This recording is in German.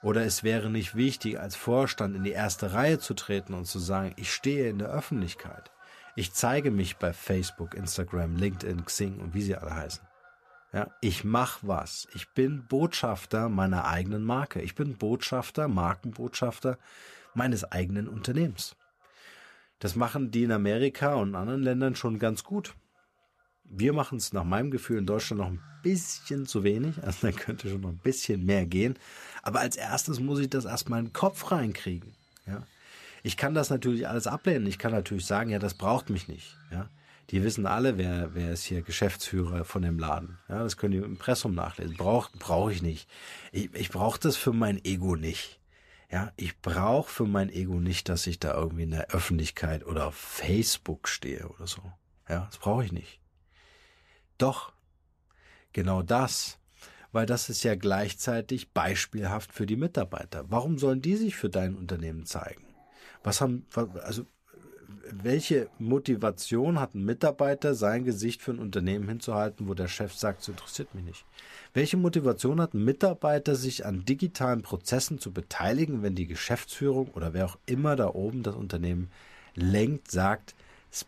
Oder es wäre nicht wichtig, als Vorstand in die erste Reihe zu treten und zu sagen, ich stehe in der Öffentlichkeit. Ich zeige mich bei Facebook, Instagram, LinkedIn, Xing und wie sie alle heißen. Ja, ich mache was. Ich bin Botschafter meiner eigenen Marke. Ich bin Botschafter, Markenbotschafter meines eigenen Unternehmens. Das machen die in Amerika und anderen Ländern schon ganz gut. Wir machen es nach meinem Gefühl in Deutschland noch ein bisschen zu wenig. Also da könnte schon noch ein bisschen mehr gehen. Aber als erstes muss ich das erst mal in im Kopf reinkriegen. Ja. Ich kann das natürlich alles ablehnen. Ich kann natürlich sagen, ja, das braucht mich nicht. Ja, die wissen alle, wer, wer ist hier Geschäftsführer von dem Laden. Ja, das können die im Impressum nachlesen. Braucht, brauche ich nicht. Ich, ich, brauche das für mein Ego nicht. Ja, ich brauche für mein Ego nicht, dass ich da irgendwie in der Öffentlichkeit oder auf Facebook stehe oder so. Ja, das brauche ich nicht. Doch. Genau das. Weil das ist ja gleichzeitig beispielhaft für die Mitarbeiter. Warum sollen die sich für dein Unternehmen zeigen? Was haben, also, welche Motivation hat ein Mitarbeiter sein Gesicht für ein Unternehmen hinzuhalten, wo der Chef sagt, so interessiert mich nicht? Welche Motivation hat ein Mitarbeiter, sich an digitalen Prozessen zu beteiligen, wenn die Geschäftsführung oder wer auch immer da oben das Unternehmen lenkt, sagt, es